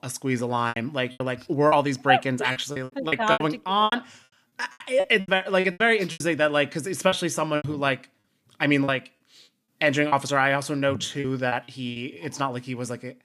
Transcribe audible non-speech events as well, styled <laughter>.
a squeeze of lime. Like you're like, were all these break-ins actually <laughs> I like going I on? I, I, it's very like it's very interesting that like because especially someone who like, I mean like, engineering officer. I also know too that he. It's not like he was like a,